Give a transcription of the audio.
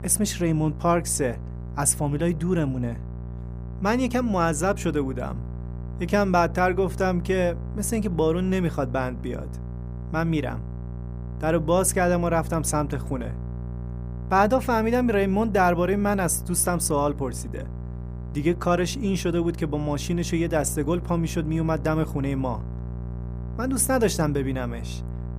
اسمش ریموند پارکسه از فامیلای دورمونه من یکم معذب شده بودم یکم بعدتر گفتم که مثل اینکه بارون نمیخواد بند بیاد من میرم در باز کردم و رفتم سمت خونه بعدا فهمیدم ریموند درباره من از دوستم سوال پرسیده دیگه کارش این شده بود که با ماشینش و یه دستگل پا میشد میومد دم خونه ما من دوست نداشتم ببینمش